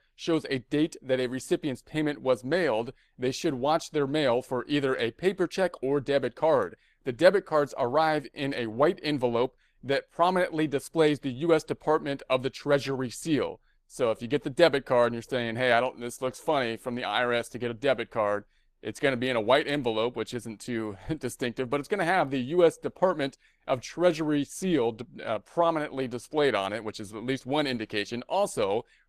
shows a date that a recipient's payment was mailed, they should watch their mail for either a paper check or debit card. The debit cards arrive in a white envelope that prominently displays the US Department of the Treasury seal. So if you get the debit card and you're saying, "Hey, I don't this looks funny from the IRS to get a debit card." It's going to be in a white envelope, which isn't too distinctive, but it's going to have the US Department of Treasury seal uh, prominently displayed on it, which is at least one indication. Also,